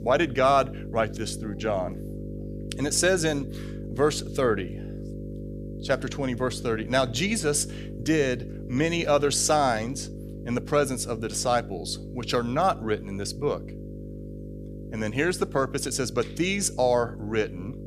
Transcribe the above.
why did god write this through john and it says in verse 30 Chapter 20, verse 30. Now, Jesus did many other signs in the presence of the disciples, which are not written in this book. And then here's the purpose it says, But these are written